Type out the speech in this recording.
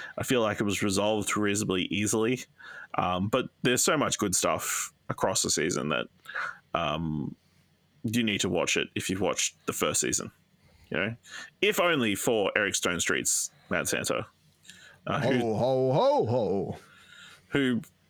I feel like it was resolved reasonably easily. Um, but there's so much good stuff across the season that um, you need to watch it if you've watched the first season. You know? If only for Eric Stone Street's Mad Santa. Uh, who, ho, ho, ho, ho. Who